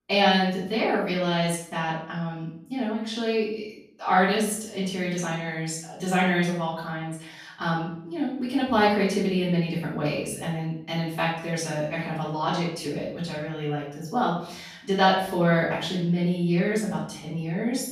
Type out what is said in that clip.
and there realized that um, you know actually artists interior designers designers of all kinds um, you know we can apply creativity in many different ways and in, and in fact there's a, a kind of a logic to it which I really liked as well did that for actually many years about 10 years